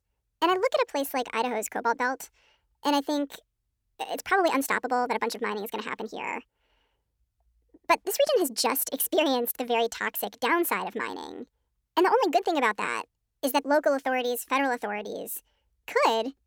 and i look at a place like idaho's cobalt belt and i think it's probably unstoppable that a bunch of mining is going to happen here but this region has just experienced the very toxic downside of mining and the only good thing about that is that local authorities federal authorities could